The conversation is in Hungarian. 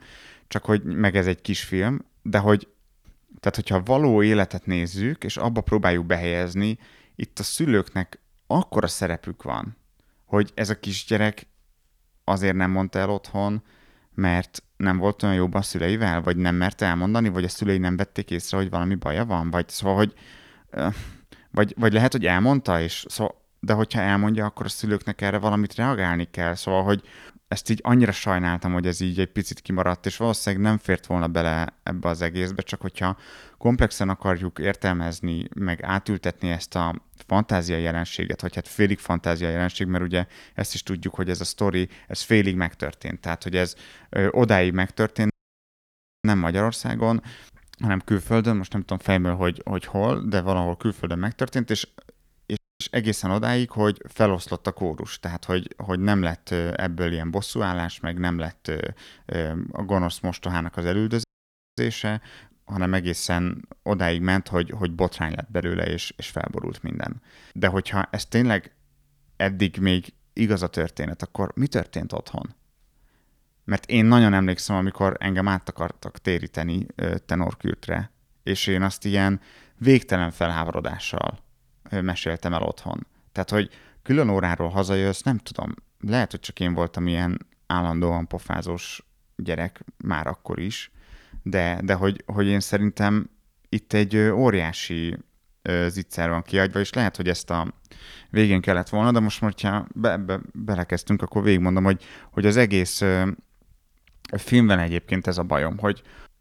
csak hogy meg ez egy kis film, de hogy. Tehát, hogyha a való életet nézzük, és abba próbáljuk behelyezni, itt a szülőknek akkora szerepük van, hogy ez a kisgyerek azért nem mondta el otthon, mert nem volt olyan jó a szüleivel, vagy nem mert elmondani, vagy a szülei nem vették észre, hogy valami baja van, vagy szóval, hogy. Vagy, vagy lehet, hogy elmondta is, szóval. De, hogyha elmondja, akkor a szülőknek erre valamit reagálni kell. Szóval, hogy ezt így annyira sajnáltam, hogy ez így egy picit kimaradt, és valószínűleg nem fért volna bele ebbe az egészbe, csak hogyha komplexen akarjuk értelmezni, meg átültetni ezt a fantázia jelenséget, vagy hát félig fantázia jelenség, mert ugye ezt is tudjuk, hogy ez a story ez félig megtörtént. Tehát, hogy ez odáig megtörtént, nem Magyarországon, hanem külföldön, most nem tudom fejmől, hogy, hogy hol, de valahol külföldön megtörtént, és és egészen odáig, hogy feloszlott a kórus, tehát hogy, hogy nem lett ebből ilyen bosszúállás, meg nem lett a gonosz mostohának az elüldözése, hanem egészen odáig ment, hogy, hogy botrány lett belőle, és, és felborult minden. De hogyha ez tényleg eddig még igaz a történet, akkor mi történt otthon? Mert én nagyon emlékszem, amikor engem át akartak téríteni tenorkültre, és én azt ilyen végtelen felháborodással meséltem el otthon. Tehát, hogy külön óráról hazajössz, nem tudom, lehet, hogy csak én voltam ilyen állandóan pofázós gyerek már akkor is, de, de hogy, hogy én szerintem itt egy óriási ziccer van kiadva, és lehet, hogy ezt a végén kellett volna, de most, hogyha be, be belekezdtünk, akkor végigmondom, hogy, hogy az egész filmben egyébként ez a bajom, hogy,